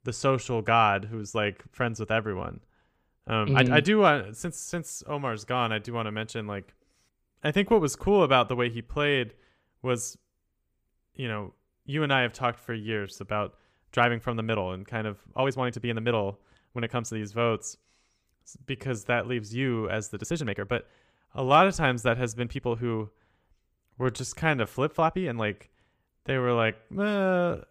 the social god who's like friends with everyone um mm-hmm. I, I do want since since omar's gone i do want to mention like I think what was cool about the way he played was you know you and I have talked for years about driving from the middle and kind of always wanting to be in the middle when it comes to these votes because that leaves you as the decision maker but a lot of times that has been people who were just kind of flip-floppy and like they were like